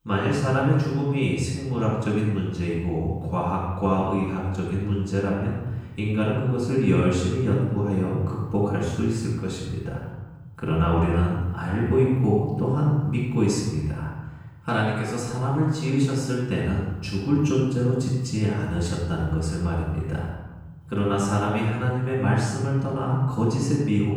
만일 사람의 죽음이 생물학적인 문제이고 과학과 의학적인 문제라면 인간은 그것을 열심히 연구하여 극복할 수 있을 것입니다. 그러나 우리는 알고 있고 또한 믿고 있습니다. 하나님께서 사람을 지으셨을 때는 죽을 존재로 짓지 않으셨다는 것을 말입니다. 그러나 사람이 하나님의 말씀을 떠나 거짓에